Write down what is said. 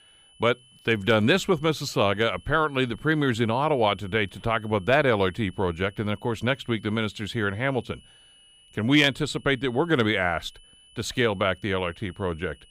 but they've done this with Mississauga. Apparently, the Premier's in Ottawa today to talk about that LRT project. And then, of course, next week, the Minister's here in Hamilton. Can we anticipate that we're going to be asked to scale back the LRT project?